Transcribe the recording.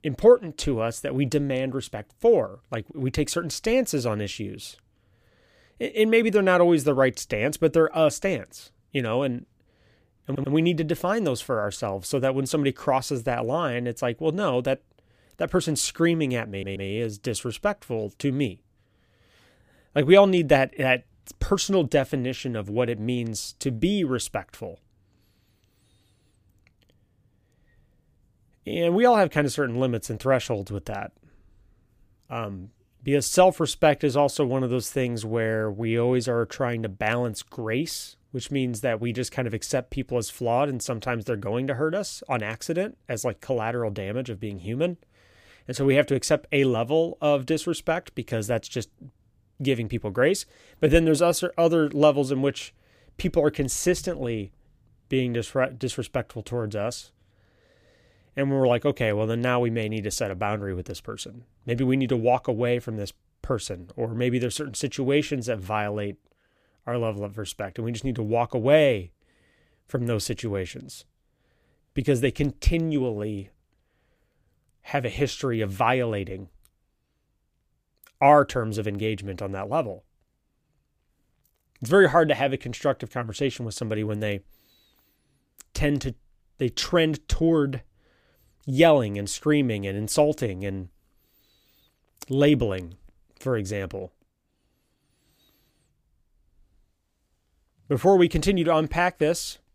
important to us that we demand respect for like we take certain stances on issues and maybe they're not always the right stance but they're a stance you know and and we need to define those for ourselves so that when somebody crosses that line it's like well no that that person screaming at me is disrespectful to me like we all need that that personal definition of what it means to be respectful And we all have kind of certain limits and thresholds with that, um, because self-respect is also one of those things where we always are trying to balance grace, which means that we just kind of accept people as flawed, and sometimes they're going to hurt us on accident, as like collateral damage of being human, and so we have to accept a level of disrespect because that's just giving people grace. But then there's other other levels in which people are consistently being disrespectful towards us and we're like okay well then now we may need to set a boundary with this person maybe we need to walk away from this person or maybe there's certain situations that violate our level of respect and we just need to walk away from those situations because they continually have a history of violating our terms of engagement on that level it's very hard to have a constructive conversation with somebody when they tend to they trend toward Yelling and screaming and insulting and labeling, for example. Before we continue to unpack this,